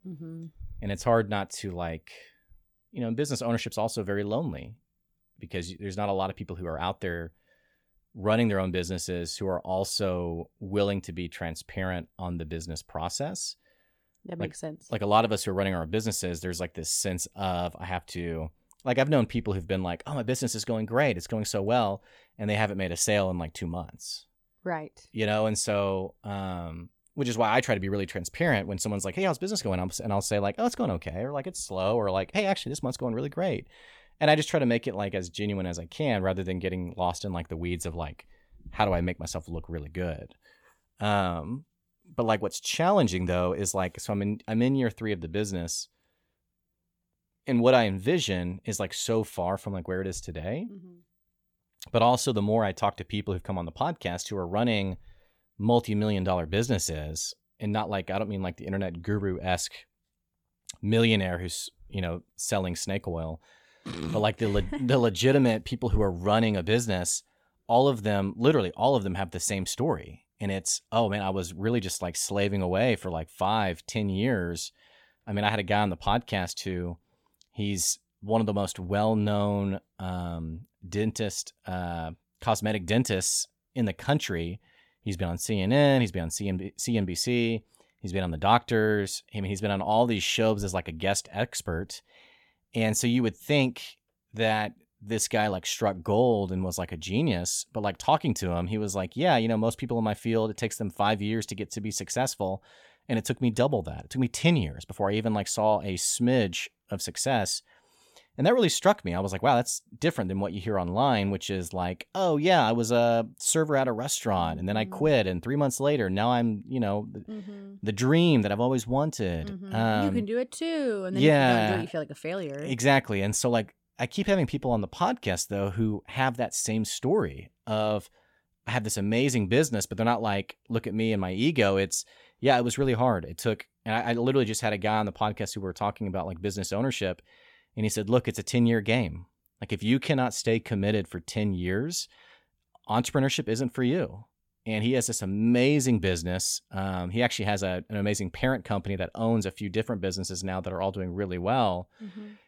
and it's hard not to like. You know, business ownership is also very lonely because there is not a lot of people who are out there running their own businesses who are also willing to be transparent on the business process. That like, makes sense. Like a lot of us who are running our businesses, there is like this sense of I have to. Like I've known people who've been like, "Oh, my business is going great; it's going so well," and they haven't made a sale in like two months. Right, you know, and so, um, which is why I try to be really transparent when someone's like, "Hey, how's business going?" and I'll say like, "Oh, it's going okay," or like, "It's slow," or like, "Hey, actually, this month's going really great," and I just try to make it like as genuine as I can, rather than getting lost in like the weeds of like, how do I make myself look really good? Um, but like, what's challenging though is like, so I'm in I'm in year three of the business, and what I envision is like so far from like where it is today. Mm-hmm. But also, the more I talk to people who have come on the podcast who are running multi-million-dollar businesses, and not like—I don't mean like the internet guru-esque millionaire who's you know selling snake oil, but like the le- the legitimate people who are running a business. All of them, literally, all of them have the same story, and it's oh man, I was really just like slaving away for like five, ten years. I mean, I had a guy on the podcast who he's. One of the most well known um, dentist, uh, cosmetic dentists in the country. He's been on CNN, he's been on CNBC, CNBC, he's been on the doctors. I mean, he's been on all these shows as like a guest expert. And so you would think that this guy like struck gold and was like a genius, but like talking to him, he was like, Yeah, you know, most people in my field, it takes them five years to get to be successful. And it took me double that. It took me 10 years before I even like saw a smidge of success and that really struck me i was like wow that's different than what you hear online which is like oh yeah i was a server at a restaurant and then i quit and three months later now i'm you know th- mm-hmm. the dream that i've always wanted mm-hmm. um, you can do it too and then yeah, you really don't it, you feel like a failure exactly and so like i keep having people on the podcast though who have that same story of i have this amazing business but they're not like look at me and my ego it's yeah it was really hard it took and i, I literally just had a guy on the podcast who were talking about like business ownership and he said, "Look, it's a ten-year game. Like, if you cannot stay committed for ten years, entrepreneurship isn't for you." And he has this amazing business. Um, he actually has a, an amazing parent company that owns a few different businesses now that are all doing really well.